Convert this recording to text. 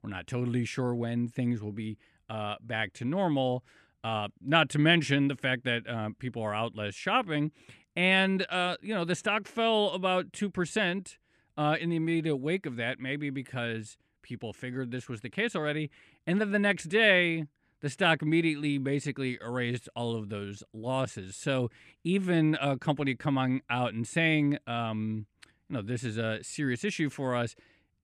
not totally sure when things will be uh, back to normal, uh, not to mention the fact that uh, people are out less shopping. And, uh, you know, the stock fell about 2% uh, in the immediate wake of that, maybe because. People figured this was the case already, and then the next day, the stock immediately basically erased all of those losses. So even a company coming out and saying, um, "You know, this is a serious issue for us,"